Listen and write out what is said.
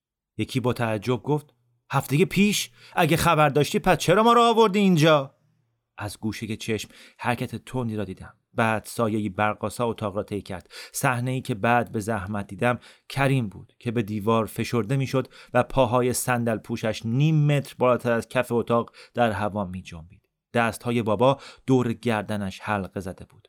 یکی با تعجب گفت هفته پیش اگه خبر داشتی پس چرا ما را آوردی اینجا از گوشه چشم حرکت تندی را دیدم بعد سایه برقاسا اتاق را کرد صحنه که بعد به زحمت دیدم کریم بود که به دیوار فشرده میشد و پاهای صندل پوشش نیم متر بالاتر از کف اتاق در هوا می جنبید دست های بابا دور گردنش حلقه زده بود